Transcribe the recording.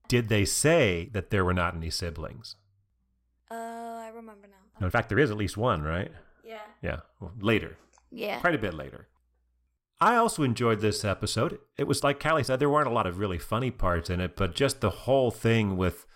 Did they say that there were not any siblings? Oh, uh, I remember now. Okay. No, in fact, there is at least one, right? Yeah. Yeah, well, later. Yeah. Quite a bit later. I also enjoyed this episode. It was like Callie said, there weren't a lot of really funny parts in it, but just the whole thing with